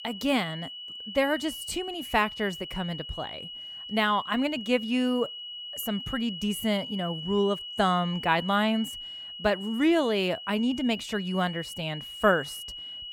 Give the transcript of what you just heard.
again, there are just too many factors that come into play. Now, I'm going to give you some pretty decent, you know, rule of thumb guidelines, but really, I need to make sure you understand first